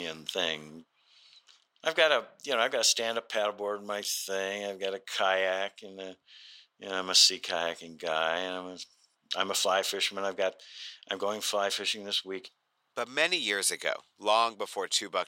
thing. I've got a, you know, I've got a stand-up paddleboard in my thing. I've got a kayak, and a, you know, I'm a sea kayaking guy, and I'm a, I'm a fly fisherman. I've got i'm going fly fishing this week. but many years ago long before Two